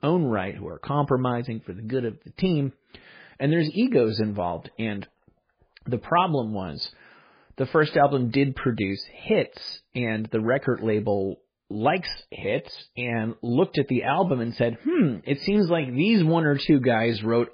own right who are compromising for the good of the team and there's egos involved and the problem was the first album did produce hits and the record label Likes hits and looked at the album and said, hmm, it seems like these one or two guys wrote